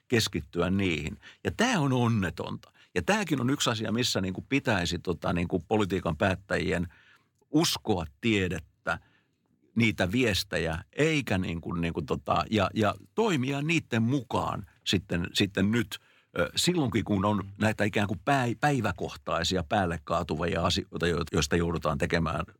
keskittyä niihin. Ja tämä on onnetonta. Ja tämäkin on yksi asia, missä niin kuin pitäisi tota, niin kuin politiikan päättäjien uskoa tiedettä niitä viestejä, eikä niin kuin, niin kuin tota, ja, ja, toimia niiden mukaan sitten, sitten nyt, silloin kun on näitä ikään kuin päiväkohtaisia päälle kaatuvia asioita, jo, joista joudutaan tekemään